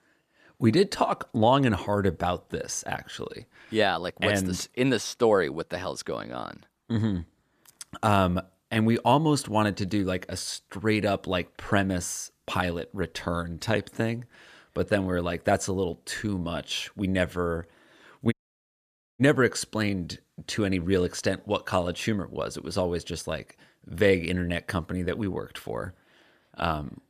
We did talk long and hard about this, actually. Yeah, like what's this in the story, what the hell's going on? Mm Mm-hmm. Um and we almost wanted to do like a straight up like premise pilot return type thing but then we we're like that's a little too much we never we never explained to any real extent what college humor was it was always just like vague internet company that we worked for